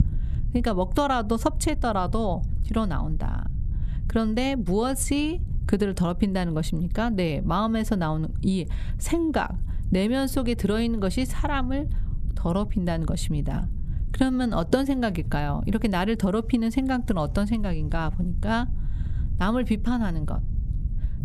먹더라도 섭취했더라도 뒤로 나온다 그런데 무엇이 그들을 더럽힌다는 것입니까 네 마음에서 나오는 이 생각 내면 속에 들어있는 것이 사람을 더럽힌다는 것입니다 그러면 어떤 생각일까요 이렇게 나를 더럽히는 생각들은 어떤 생각인가 보니까 남을 비판하는